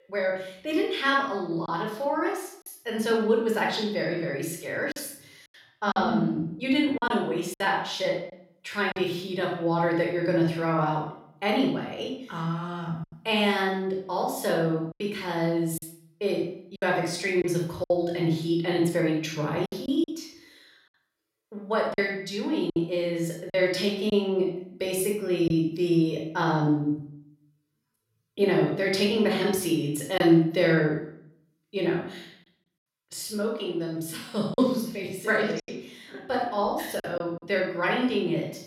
where they didn't have a lot of forests. And so wood was actually very, very scarce. Um, mm. you didn't want to waste that shit trying to heat up water that you're going to throw out anyway. Ah. And also because it, you have extremes of cold and heat and it's very dry heat. What they're doing is they're taking basically the, um, you know, they're taking the hemp seeds and they're, you know, smoking themselves basically. <Right. laughs> but also, they're grinding it